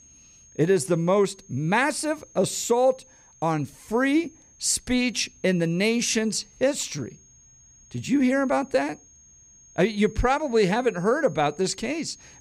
It is the most massive assault. On free speech in the nation's history. Did you hear about that? You probably haven't heard about this case.